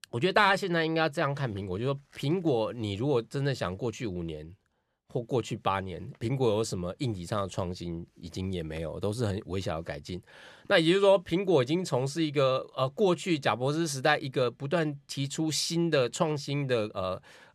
我觉得大家现在应该这样看苹果，就说、是、苹果，你如果真的想过去五年。或过去八年，苹果有什么硬底上的创新，已经也没有，都是很微小的改进。那也就是说，苹果已经从是一个呃过去贾伯斯时代一个不断提出新的创新的呃